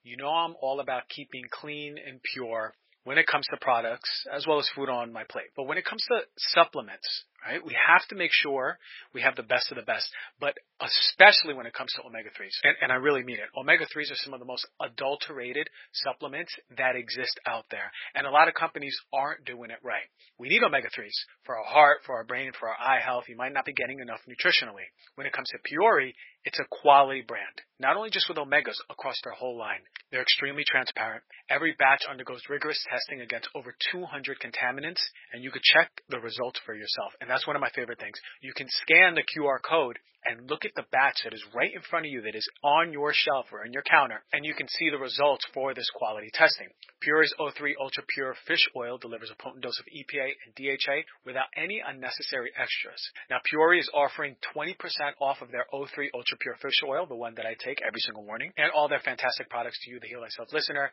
You know, I'm all about keeping clean and pure when it comes to products, as well as food on my plate. But when it comes to supplements, Right, we have to make sure we have the best of the best, but especially when it comes to omega threes, and, and I really mean it. Omega threes are some of the most adulterated supplements that exist out there, and a lot of companies aren't doing it right. We need omega threes for our heart, for our brain, for our eye health. You might not be getting enough nutritionally when it comes to Peoria. It's a quality brand. Not only just with Omegas across their whole line. They're extremely transparent. Every batch undergoes rigorous testing against over 200 contaminants and you could check the results for yourself. And that's one of my favorite things. You can scan the QR code and look at the batch that is right in front of you that is on your shelf or on your counter and you can see the results for this quality testing. Puri's O3 Ultra Pure Fish Oil delivers a potent dose of EPA and DHA without any unnecessary extras. Now, Puri is offering 20% off of their O3 Ultra Pure Fish Oil, the one that I take every single morning, and all their fantastic products to you, the Heal Thyself Listener.